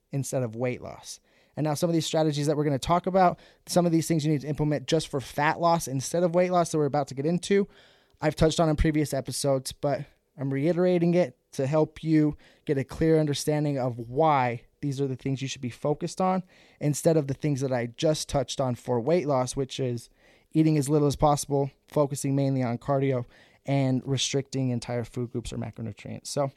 instead of weight loss. And now, some of these strategies that we're going to talk about, some of these things you need to implement just for fat loss instead of weight loss that we're about to get into, I've touched on in previous episodes, but I'm reiterating it to help you get a clear understanding of why these are the things you should be focused on instead of the things that I just touched on for weight loss, which is eating as little as possible, focusing mainly on cardio, and restricting entire food groups or macronutrients. So,